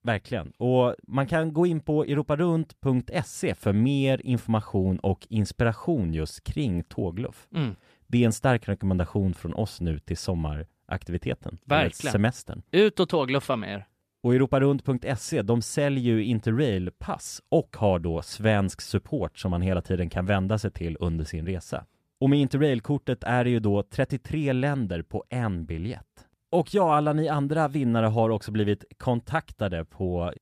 Ja, verkligen. Och man kan gå in på europarunt.se för mer information och inspiration just kring tågluff. Mm. Det är en stark rekommendation från oss nu till sommaraktiviteten. Verkligen. Semestern. Ut och tågluffa mer. Och europarunt.se, de säljer ju Interrail-pass och har då svensk support som man hela tiden kan vända sig till under sin resa. Och med Interrail-kortet är det ju då 33 länder på en biljett. Och ja, alla ni andra vinnare har också blivit kontaktade på